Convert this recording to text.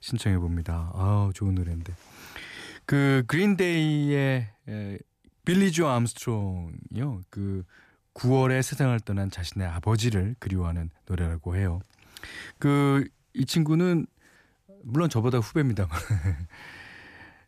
신청해봅니다. 어, 좋은 노래인데 그 그린데이의 그 빌리지 암스트롱이요. 그, 9월에 세상을 떠난 자신의 아버지를 그리워하는 노래라고 해요. 그, 이 친구는, 물론 저보다 후배입니다만.